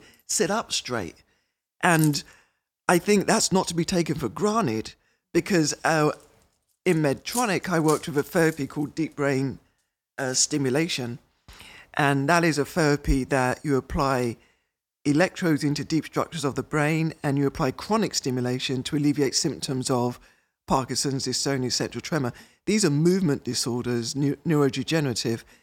sit up straight and i think that's not to be taken for granted because our, in medtronic i worked with a therapy called deep brain uh, stimulation and that is a therapy that you apply electrodes into deep structures of the brain and you apply chronic stimulation to alleviate symptoms of parkinson's dystonia central tremor these are movement disorders ne- neurodegenerative